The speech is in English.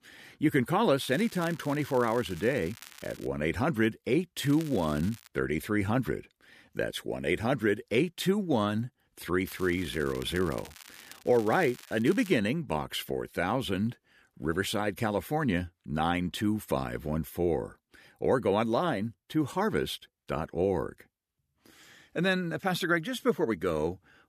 You can call us anytime 24 hours a day at 1 800 821 3300. That's 1 800 821 3300. 3300. Or write a new beginning box 4000, Riverside, California 92514 or go online to harvest.org. And then Pastor Greg, just before we go,